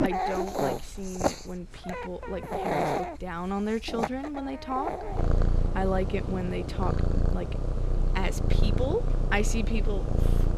I don't like seeing it when people, like parents, look down on their children when they talk. I like it when they talk like as people. I see people,